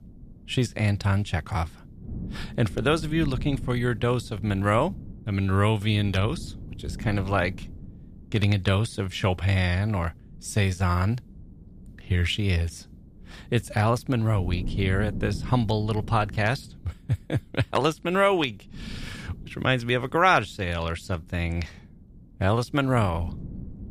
She's Anton Chekhov. And for those of you looking for your dose of Monroe, a Monrovian dose, which is kind of like getting a dose of Chopin or Cezanne, here she is. It's Alice Monroe Week here at this humble little podcast. Alice Monroe Week, which reminds me of a garage sale or something. Alice